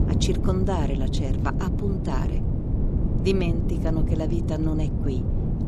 a circondare la cerva, a puntare. Dimenticano che la vita non è qui,